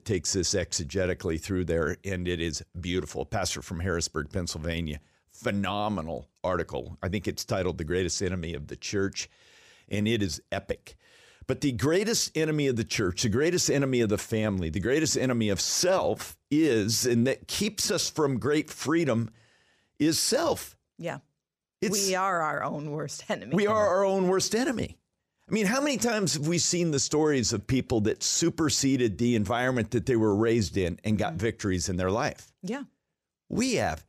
takes this exegetically through there and it is beautiful a pastor from harrisburg pennsylvania phenomenal article i think it's titled the greatest enemy of the church and it is epic but the greatest enemy of the church the greatest enemy of the family the greatest enemy of self is and that keeps us from great freedom is self yeah. It's, we are our own worst enemy. We are our own worst enemy. I mean, how many times have we seen the stories of people that superseded the environment that they were raised in and got mm-hmm. victories in their life? Yeah. We have